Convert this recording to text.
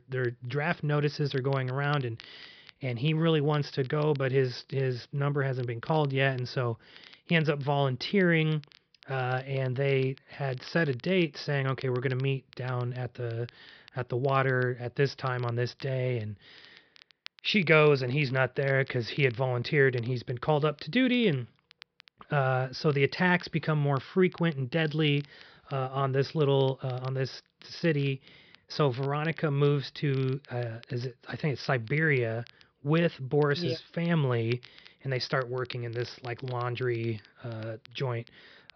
their draft notices are going around and. And he really wants to go, but his his number hasn't been called yet, and so he ends up volunteering. Uh, and they had set a date, saying, "Okay, we're gonna meet down at the at the water at this time on this day." And she goes, and he's not there because he had volunteered and he's been called up to duty. And uh, so the attacks become more frequent and deadly uh, on this little uh, on this city. So Veronica moves to uh, is it, I think it's Siberia with Boris's yeah. family and they start working in this like laundry uh joint